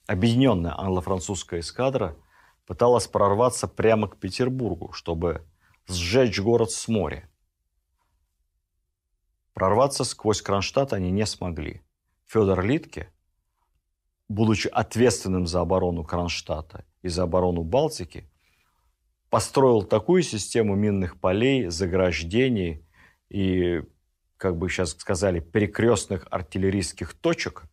объединенная англо-французская эскадра, пыталась прорваться прямо к Петербургу, чтобы сжечь город с моря. Прорваться сквозь Кронштадт они не смогли. Федор Литке, будучи ответственным за оборону Кронштадта и за оборону Балтики, построил такую систему минных полей, заграждений и, как бы сейчас сказали, перекрестных артиллерийских точек,